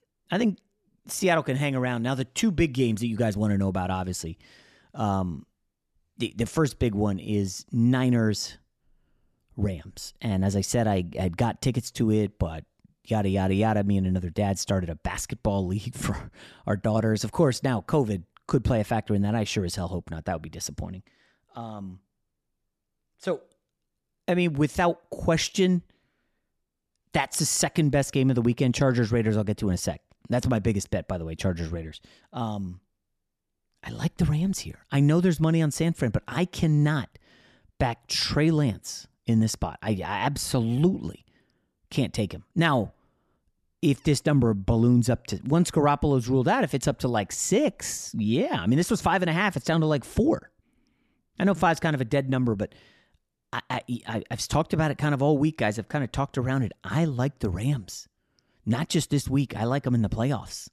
I think Seattle can hang around. Now the two big games that you guys want to know about, obviously. Um, the, the first big one is Niners, Rams, and as I said, I I got tickets to it, but yada yada yada. Me and another dad started a basketball league for our daughters. Of course, now COVID could play a factor in that. I sure as hell hope not. That would be disappointing. Um, so, I mean, without question, that's the second best game of the weekend. Chargers Raiders. I'll get to in a sec. That's my biggest bet, by the way. Chargers Raiders. Um. I like the Rams here. I know there's money on San Fran, but I cannot back Trey Lance in this spot. I absolutely can't take him. Now, if this number balloons up to, once Garoppolo's ruled out, if it's up to like six, yeah. I mean, this was five and a half. It's down to like four. I know five is kind of a dead number, but I, I, I, I've talked about it kind of all week, guys. I've kind of talked around it. I like the Rams. Not just this week, I like them in the playoffs.